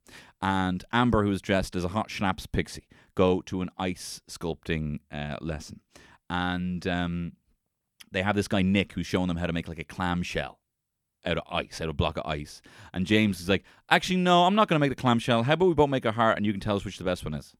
and Amber, who's dressed as a hot schnapps pixie, go to an ice sculpting uh, lesson. And... Um, they have this guy, Nick, who's showing them how to make like a clamshell out of ice, out of a block of ice. And James is like, Actually, no, I'm not going to make the clamshell. How about we both make a heart and you can tell us which the best one is?